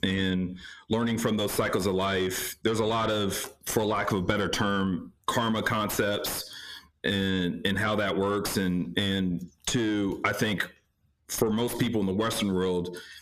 and learning from those cycles of life there's a lot of for lack of a better term karma concepts and and how that works and and to i think for most people in the western world